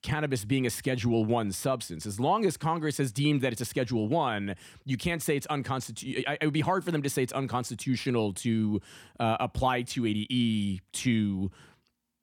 cannabis being a schedule one substance. As long as Congress has deemed that it's a schedule one, you can't say it's unconstitutional. It would be hard for them to say it's unconstitutional to uh, apply 280e to